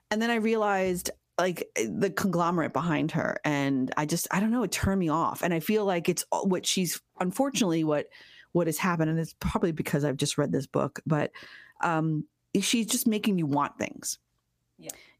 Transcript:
And then I realized, like the conglomerate behind her. And I just I don't know, it turned me off. And I feel like it's what she's unfortunately what what has happened. And it's probably because I've just read this book. But um she's just making you want things.